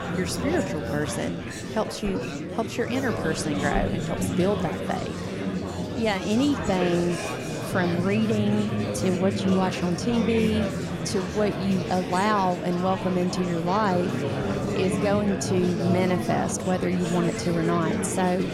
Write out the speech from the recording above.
your spiritual person helps you helps your inner person grow and helps build that faith yeah anything from reading to what you watch on tv to what you allow and welcome into your life is going to manifest whether you want it to or not so